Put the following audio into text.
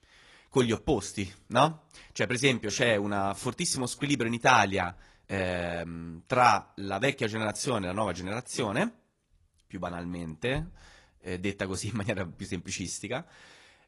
con gli opposti, no? Cioè, per esempio, c'è un fortissimo squilibrio in Italia. Tra la vecchia generazione e la nuova generazione, più banalmente, eh, detta così in maniera più semplicistica,